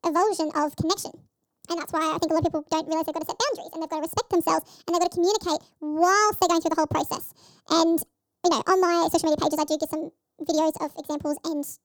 evulsion of connection. And that's why I think a lot of people don't realize they've got to set boundaries and they've got to respect themselves and they've got to communicate whilst they're going through the whole process. And, you know, on my social media pages, I do give some videos of examples and